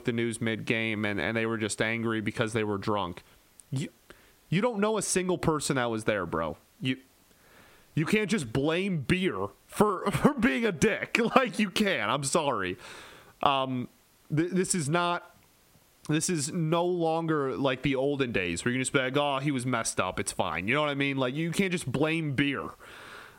the news mid game and, and they were just angry because they were drunk. You, you don't know a single person that was there, bro. You, you can't just blame beer for, for being a dick. Like you can, I'm sorry. Um, th- this is not this is no longer like the olden days where you're just like, oh, he was messed up. It's fine. You know what I mean? Like, you can't just blame beer.